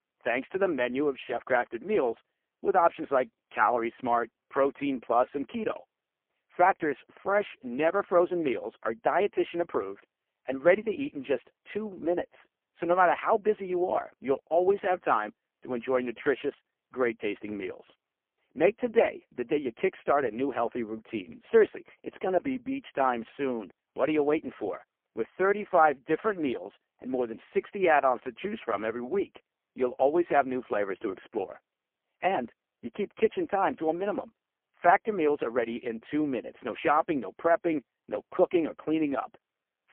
thanks to the menu of chef crafted meals with options like Calorie Smart, Protein Plus, and Keto. Factor's fresh, never frozen meals are dietitian approved and ready to eat in just two minutes. So, no matter how busy you are, you'll always have time to enjoy nutritious, great tasting meals. Make today the day you kickstart a new healthy routine. Seriously, it's going to be beach time soon. What are you waiting for? With 35 different meals and more than 60 add ons to choose from every week, you'll always have new flavors to explore. And you keep kitchen time to a minimum factor meals are ready in two minutes. no shopping, no prepping, no cooking or cleaning up.